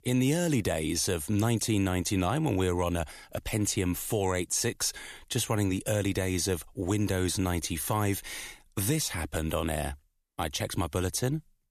In the early days of 1999, when we were on a, a Pentium 486, just running the early days of Windows ninety five. Five. This happened on air. I checked my bulletin.